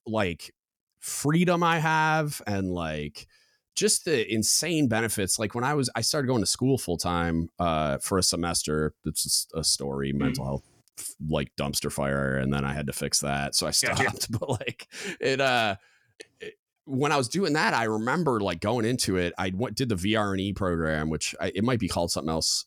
like freedom I have and like just the insane benefits. Like when I was I started going to school full time uh for a semester, it's just a story, mental mm-hmm. health like dumpster fire, and then I had to fix that. So I stopped, yeah, yeah. but like it uh when I was doing that, I remember like going into it. I did the VR E program, which I, it might be called something else,